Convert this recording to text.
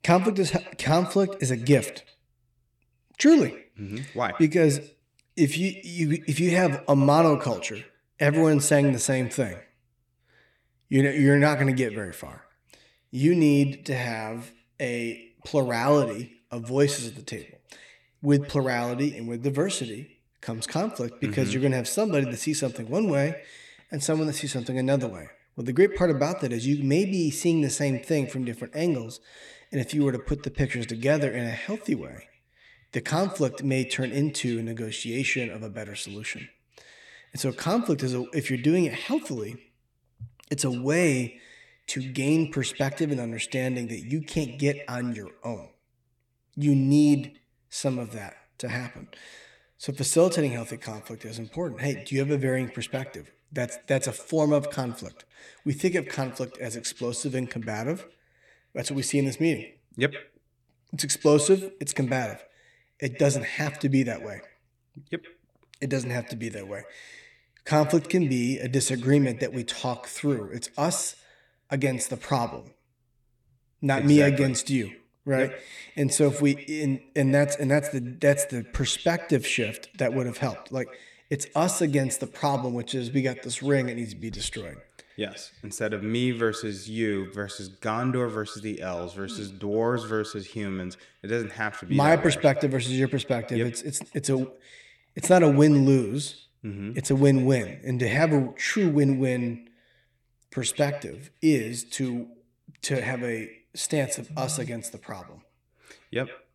Conflict is conflict is a gift. Truly, mm-hmm. why? Because if you, you if you have a monoculture. Everyone's saying the same thing. You're not going to get very far. You need to have a plurality of voices at the table. With plurality and with diversity comes conflict because mm-hmm. you're going to have somebody that sees something one way and someone that sees something another way. Well, the great part about that is you may be seeing the same thing from different angles. And if you were to put the pictures together in a healthy way, the conflict may turn into a negotiation of a better solution. And so, a conflict is, a, if you're doing it healthily, it's a way to gain perspective and understanding that you can't get on your own. You need some of that to happen. So, facilitating healthy conflict is important. Hey, do you have a varying perspective? That's That's a form of conflict. We think of conflict as explosive and combative. That's what we see in this meeting. Yep. It's explosive, it's combative. It doesn't have to be that way. Yep. It doesn't have to be that way. Conflict can be a disagreement that we talk through. It's us against the problem, not exactly. me against you, right? Yep. And so, if we in, and that's and that's the that's the perspective shift that would have helped. Like it's us against the problem, which is we got this ring It needs to be destroyed. Yes, instead of me versus you versus Gondor versus the Elves versus Dwarves versus humans, it doesn't have to be my that perspective way. versus your perspective. Yep. It's it's it's a it's not a win lose, mm-hmm. it's a win win. And to have a true win win perspective is to, to have a stance of us against the problem. Yep.